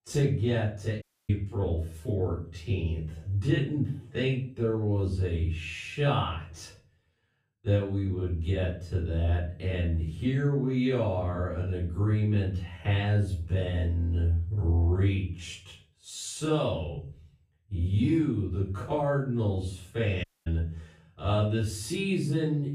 To get to April 14th. Didn't think there was a shot that we would get to that. And here we are. An agreement has been reached. So, you, the Cardinals fan, uh, the season